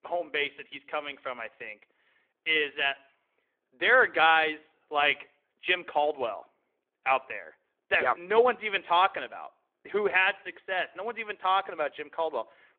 home base that he's coming from I think is that there are guys like Jim Caldwell out there that yeah. no one's even talking about who had success no one's even talking about Jim Caldwell